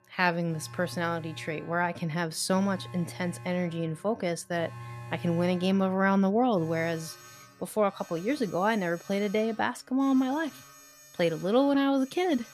having this personality trait where I can have so much intense energy and focus that I can win a game of around the world. Whereas before a couple of years ago, I never played a day of basketball in my life. Played a little when I was a kid,